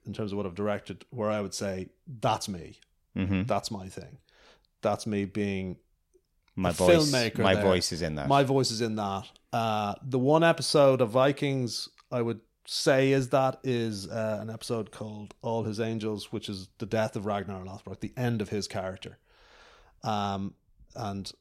in terms of what I've directed, where I would say that's me, mm-hmm. that's my thing, that's me being my a voice, filmmaker. My there. voice is in that. My voice is in that. Uh The one episode of Vikings I would say is that is uh, an episode called All His Angels, which is the death of Ragnar Lothbrok, the end of his character. Um, And